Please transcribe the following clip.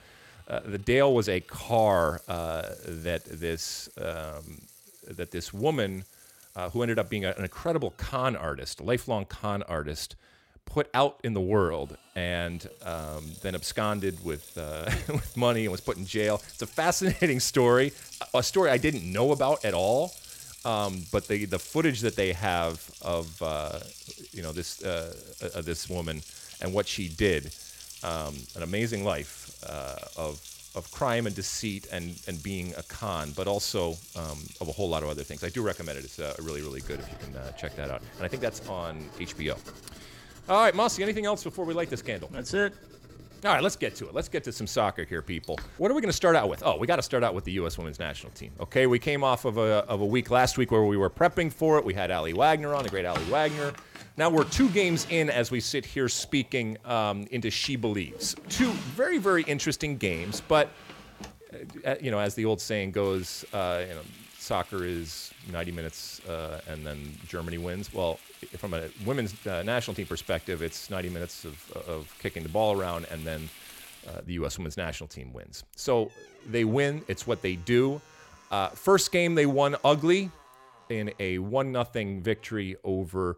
Uh, the Dale was a car uh, that this um, that this woman, uh, who ended up being an incredible con artist, a lifelong con artist, put out in the world and um, then absconded with uh, with money and was put in jail. It's a fascinating story, a story I didn't know about at all. Um, but the the footage that they have of uh, you know this uh, uh, this woman and what she did. Um, an amazing life uh, of of crime and deceit and and being a con, but also um, of a whole lot of other things. I do recommend it. It's a uh, really really good. If you can uh, check that out, and I think that's on HBO. All right, Mossy, Anything else before we light this candle? That's it. All right, let's get to it. Let's get to some soccer here, people. What are we going to start out with? Oh, we got to start out with the U.S. Women's National Team. Okay, we came off of a of a week last week where we were prepping for it. We had Allie Wagner on, the great Allie Wagner. Now we're two games in as we sit here speaking um, into She Believes. Two very very interesting games, but uh, you know, as the old saying goes, uh, you know, soccer is ninety minutes, uh, and then Germany wins. Well. From a women's uh, national team perspective, it's 90 minutes of, of kicking the ball around, and then uh, the U.S. women's national team wins. So they win, it's what they do. Uh, first game, they won ugly in a 1 nothing victory over